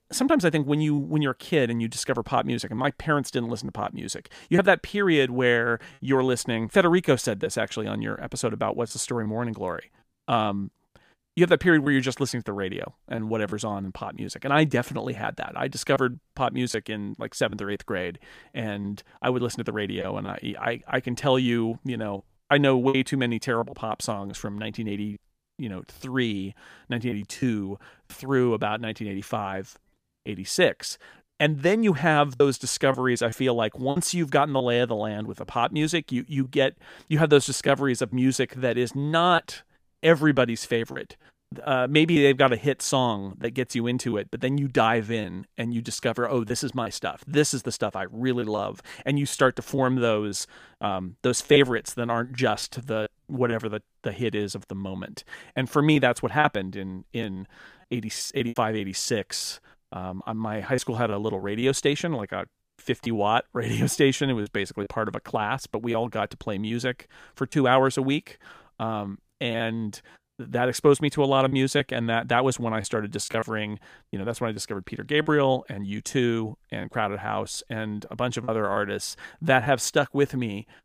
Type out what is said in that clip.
I sometimes i think when you when you're a kid and you discover pop music and my parents didn't listen to pop music you have that period where you're listening federico said this actually on your episode about what's the story morning glory Um, you have that period where you're just listening to the radio and whatever's on in pop music and i definitely had that i discovered pop music in like seventh or eighth grade and i would listen to the radio and i i, I can tell you you know i know way too many terrible pop songs from 1980, you 1983 1982 through about 1985 86 and then you have those discoveries i feel like once you've gotten the lay of the land with the pop music you you get you have those discoveries of music that is not everybody's favorite uh, maybe they've got a hit song that gets you into it but then you dive in and you discover oh this is my stuff this is the stuff i really love and you start to form those um, those favorites that aren't just the whatever the, the hit is of the moment and for me that's what happened in in 80 85 86 um my high school had a little radio station like a 50 watt radio station it was basically part of a class but we all got to play music for two hours a week um and that exposed me to a lot of music. And that, that was when I started discovering, you know, that's when I discovered Peter Gabriel and U2 and Crowded House and a bunch of other artists that have stuck with me.